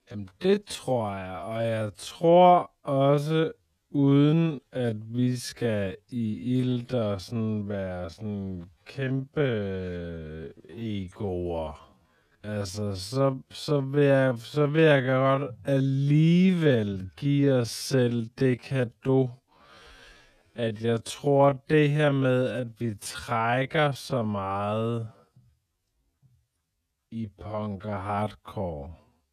Jamen, det tror jeg, og jeg tror også, uden at vi skal i ild og sådan være sådan kæmpe egoer, Altså så, så, vil jeg, så vil jeg godt alligevel give os selv det kado, at jeg tror, at det her med, at vi trækker så meget i punk og hardcore,